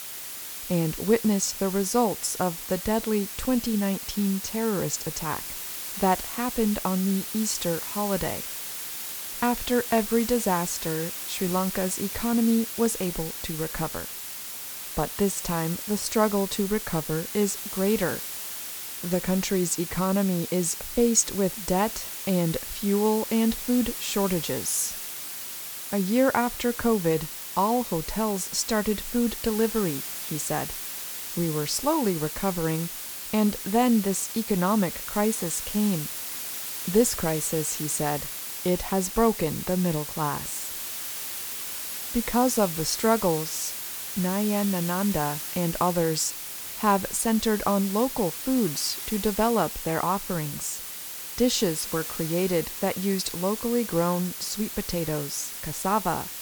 and witnessed the results of the deadly 2019 terrorist attack that happened on the Easter holiday. After every disaster, Sri Lanka's economy was able to recover. But this time, the struggle to recover is greater. The country's economy is faced with debt and fuel and food shortages. A year after COVID, all hotels started food delivery, he said. We were slowly recovering, and then this economic crisis came. This crisis, he said, it has broken the middle class. Because of the struggles, Nayanananda and others have centered on local foods to develop their offerings. Dishes were created that used locally grown sweet potatoes, cassava,